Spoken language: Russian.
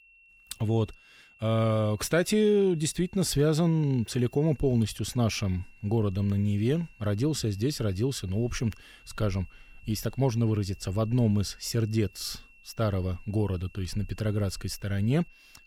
Вот. Кстати, действительно связан целиком и полностью с нашим городом на Неве. Родился здесь, родился, ну, в общем, скажем, если так можно выразиться, в одном из сердец старого города, то есть на Петроградской стороне.